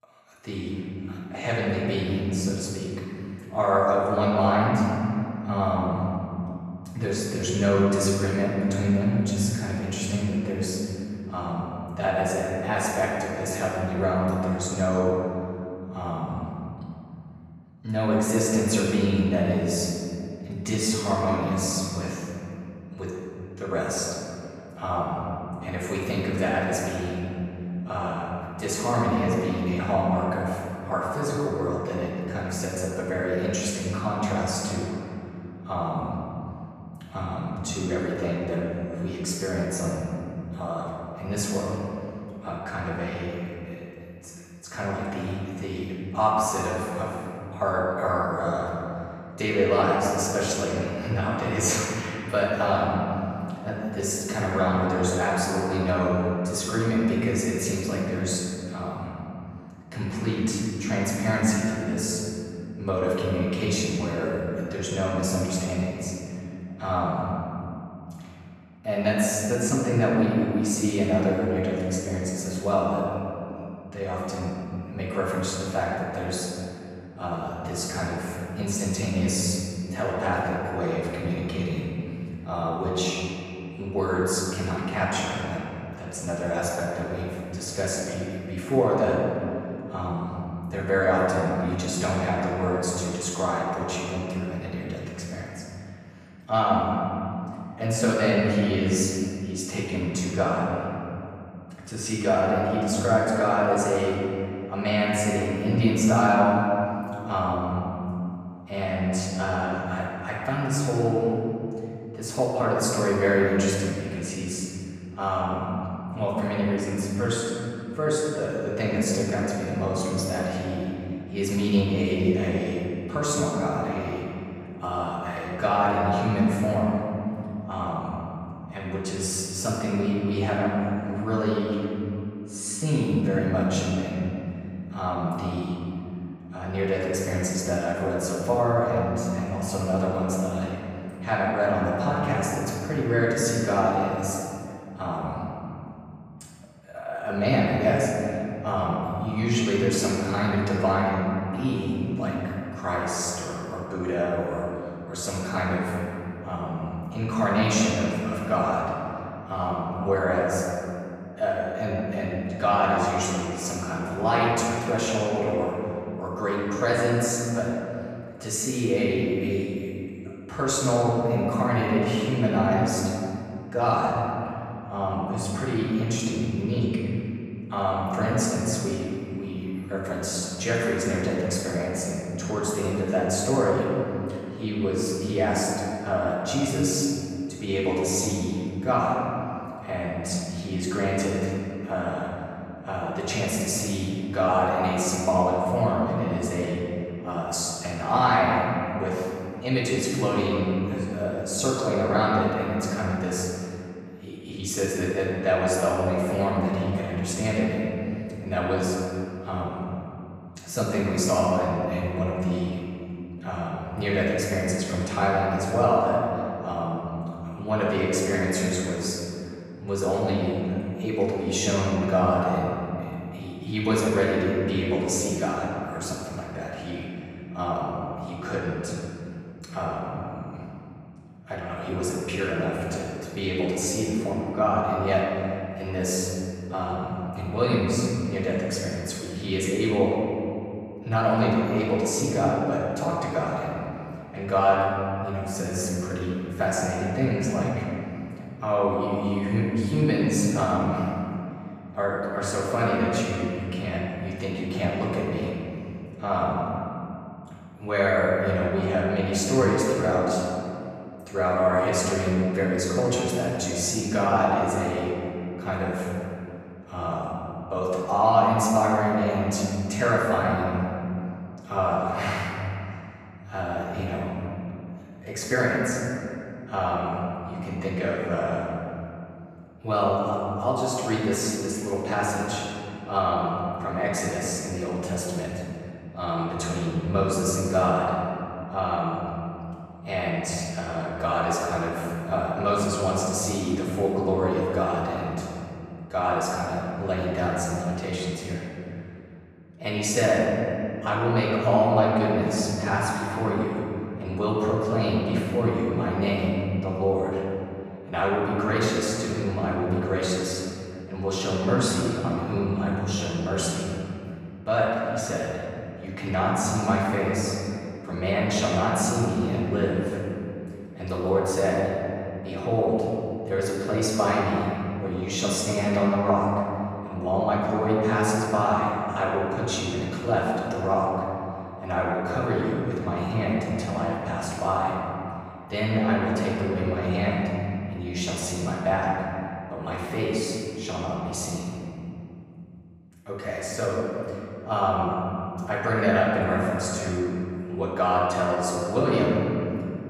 the heavenly beings, so to speak, are of one mind. Um, there's, there's no disagreement between them, which is kind of interesting that there's um, that as an aspect of this heavenly realm, that there's no um, no existence or being that is disharmonious with with the rest. Um and if we think of that as being uh disharmony as being a hallmark of our physical world, then it kind of sets up a very interesting contrast to um um to everything that we experience on uh in this world uh kind of a it's it's kind of like the the opposite of of our our uh daily lives especially nowadays but um uh, this kind of realm where there's absolutely no disagreement because it seems like there's um, complete transparency through this mode of communication where there's no misunderstandings, um, and that's that's something that we we see in other near death experiences as well that they often make reference to the fact that there's uh, this kind of instantaneous telepathic way of communicating, uh, which. Words cannot capture, and that—that's another aspect that we've discussed be, before. That um, they're very often you just don't have the words to describe what you went through in a near-death experience. Um, and so then he is—he's taken to God to see God, and he describes God as a a man sitting Indian style. Um, and uh, I, I found this whole. This whole part of the story very interesting because he's, um, well, for many reasons. First, first the the thing that stuck out to me the most was that he he is meeting a a personal god, a uh, a god in human form, um, and which is something we, we haven't r- really seen very much in in um, the uh, near death experiences that I've read so far, and and also in other ones that I. Haven't read on the podcast. It's pretty rare to see God as um, a man, I guess. Um, usually, there's some kind of divine being like Christ or, or Buddha or or some kind of um, incarnation of of God. Um, whereas, uh, and and God is usually some kind of light or threshold or or great presence. But to see a a Personal incarnated humanized God um, is pretty interesting and unique. Um, for instance, we we referenced Jeffrey's near death experience, and towards the end of that story, he was he asked uh, Jesus to be able to see God, and he is granted uh, uh, the chance to see God in a symbolic form, and it is a uh, an eye with. Images floating, uh, circling around it, and it's kind of this. He says that, that that was the only form that he could understand it in, and that was um, something we saw in in one of the um, near death experiences from Thailand as well. That um, one of the experiencers was was only able to be shown God, and he he wasn't ready to be able to see God or something like that. He um, he couldn't um, I don't know, he wasn't pure enough to, to be able to see the form of God. And yet in this, um, in William's near death experience, we, he is able, not only to, able to see God, but talk to God and, and God, you know, says some pretty fascinating things like, oh, you, you humans, um, are, are so funny that you, you can't, you think you can't look at me. Um, where you know we have many stories throughout, throughout our history and various cultures, that to see God is a kind of uh, both awe-inspiring and terrifying, uh, uh, you know, experience. Um, you can think of. Uh, well, I'll just read this this little passage um, from Exodus in the Old Testament. Um, between Moses and God. Um, and uh, God is kind of, uh, Moses wants to see the full glory of God, and God is kind of laying down some limitations here. And he said, I will make all my goodness pass before you, and will proclaim before you my name, the Lord. And I will be gracious to whom I will be gracious, and will show mercy on whom I will show mercy. But, he said, you cannot see my face for man shall not see me and live. And the Lord said, Behold, there is a place by me where you shall stand on the rock, and while my glory passes by, I will put you in a cleft of the rock, and I will cover you with my hand until I have passed by. Then I will take away my hand, and you shall see my back, but my face shall not be seen. Okay, so um I bring that up in reference to what God tells William